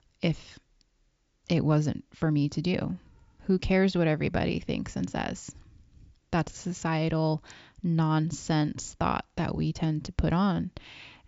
if it wasn't for me to do who cares what everybody thinks and says that's societal nonsense thought that we tend to put on